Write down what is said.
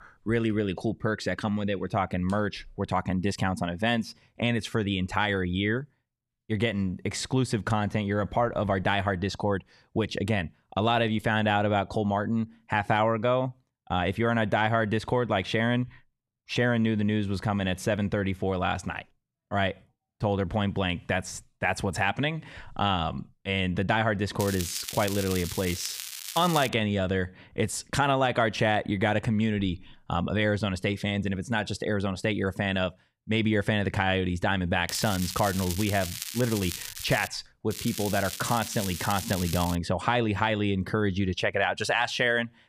really really cool perks that come with it. We're talking merch, we're talking discounts on events, and it's for the entire year. You're getting exclusive content. You're a part of our diehard Discord, which again, a lot of you found out about Cole Martin half hour ago. Uh, if you're in our diehard Discord, like Sharon, Sharon knew the news was coming at 7:34 last night. Right. Told her point blank that's that's what's happening. Um, and the Die Hard Discord is quite literally a place, unlike any other. It's kind of like our chat. you got a community um, of Arizona State fans. And if it's not just Arizona State you're a fan of, maybe you're a fan of the Coyotes, Diamondbacks, Suns, Cardinals. We have literally chats with people that are constantly, constantly going. So, highly, highly encourage you to check it out. Just ask Sharon